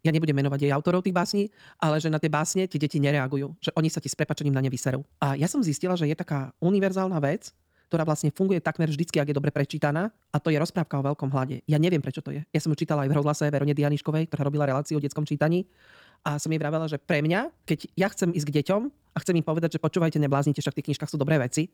ja nebudem menovať jej autorov tých básní, ale že na tie básne tie deti nereagujú, že oni sa ti s prepačením na ne vyserú. A ja som zistila, že je taká univerzálna vec, ktorá vlastne funguje takmer vždycky, ak je dobre prečítaná, a to je rozprávka o veľkom hlade. Ja neviem, prečo to je. Ja som ju čítala aj v rozhlase Verone Dianiškovej, ktorá robila reláciu o detskom čítaní. A som jej vravela, že pre mňa, keď ja chcem ísť k deťom, a chcem im povedať, že počúvajte, nebláznite, však v tých knižkách sú dobré veci,